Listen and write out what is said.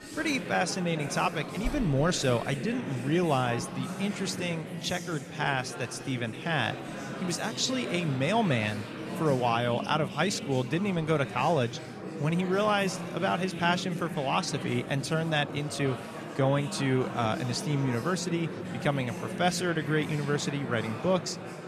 pretty fascinating topic and even more so I didn't realize the interesting checkered past that Steven had he was actually a mailman for a while out of high school didn't even go to college when he realized about his passion for philosophy and turned that into going to uh, an esteemed university, becoming a professor at a great university, writing books.